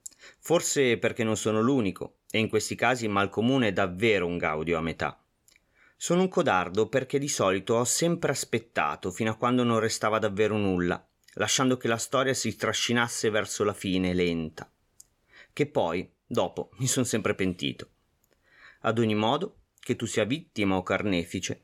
Forse perché non sono l'unico, e in questi casi il malcomune è davvero un gaudio a metà. Sono un codardo perché di solito ho sempre aspettato fino a quando non restava davvero nulla, lasciando che la storia si trascinasse verso la fine lenta. Che poi. Dopo mi sono sempre pentito. Ad ogni modo, che tu sia vittima o carnefice,